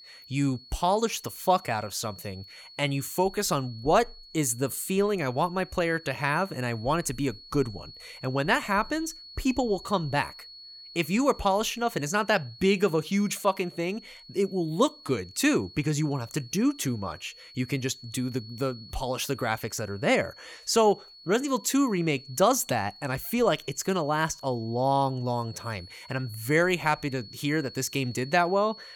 You polish the fuck out of something and you focus on what. Is the feeling I want my player to have, and I want it to be a good one. And when that happens, people will come back. If you are polished enough and it's not that big of a huge fucking thing, it will look good too, because you won't have to do too much. You can just do the, the polish, the graphics that are there. So, Resident Evil 2 Remake does that, and I feel like it's gonna last a long, long time. And I'm very happy to hear that this game did that well,